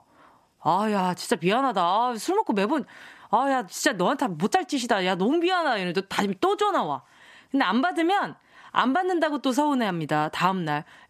아~ 야 진짜 미안하다 아, 술 먹고 매번 아~ 야 진짜 너한테 못잘 짓이다 야 너무 미안하다 이러는데 다시 또 전화와 근데 안 받으면 안 받는다고 또 서운해합니다 다음날